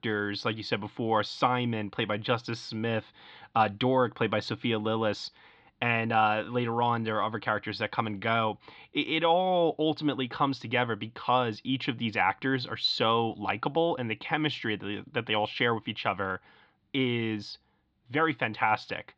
like you said before Simon, played by Justice Smith, uh, Doric, played by Sophia Lillis. And uh, later on, there are other characters that come and go. It, it all ultimately comes together because each of these actors are so likable, and the chemistry that they, that they all share with each other is very fantastic.